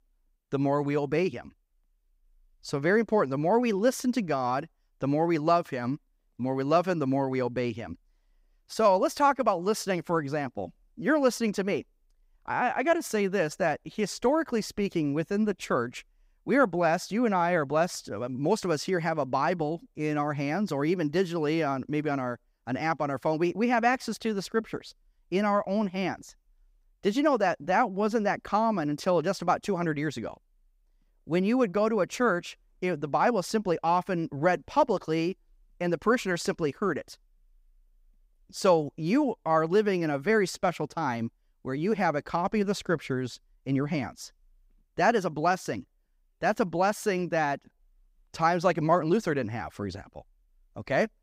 the more we obey him so very important the more we listen to God the more we love him the more we love him the more we obey him so let's talk about listening. For example, you're listening to me. I, I got to say this: that historically speaking, within the church, we are blessed. You and I are blessed. Most of us here have a Bible in our hands, or even digitally, on maybe on our an app on our phone. We we have access to the Scriptures in our own hands. Did you know that that wasn't that common until just about 200 years ago? When you would go to a church, the Bible simply often read publicly, and the parishioners simply heard it. So, you are living in a very special time where you have a copy of the scriptures in your hands. That is a blessing. That's a blessing that times like Martin Luther didn't have, for example. Okay?